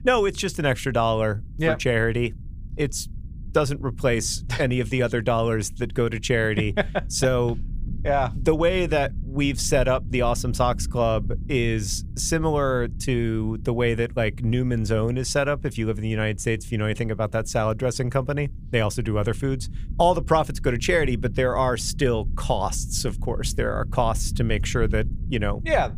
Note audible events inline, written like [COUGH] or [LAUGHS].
No, it's just an extra dollar for yeah. charity. It doesn't replace any of the other dollars that go to charity. [LAUGHS] so. Yeah. The way that we've set up the Awesome Socks Club is similar to the way that like Newman's Own is set up. If you live in the United States, if you know anything about that salad dressing company, they also do other foods. All the profits go to charity, but there are still costs, of course. There are costs to make sure that, you know, Yeah,